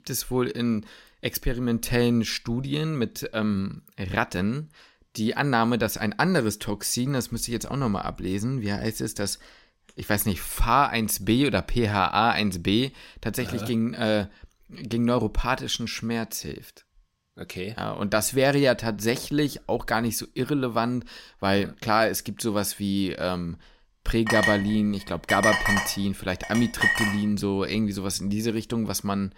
es wohl in experimentellen Studien mit ähm, Ratten die Annahme, dass ein anderes Toxin, das müsste ich jetzt auch nochmal ablesen, wie heißt es, dass ich weiß nicht, PHA1B oder PHA1B tatsächlich äh. Gegen, äh, gegen neuropathischen Schmerz hilft. Okay. Ja, und das wäre ja tatsächlich auch gar nicht so irrelevant, weil klar, es gibt sowas wie ähm, Pregabalin, ich glaube Gabapentin, vielleicht Amitriptylin, so irgendwie sowas in diese Richtung, was man,